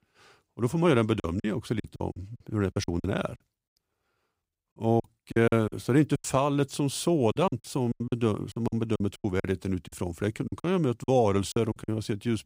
Och då får man göra en bedömning också lite om hur den personen är. Och, så det är inte fallet som sådant som, bedö- som man bedömer trovärdigheten utifrån. För de kan ha mött varelser, de kan ha sett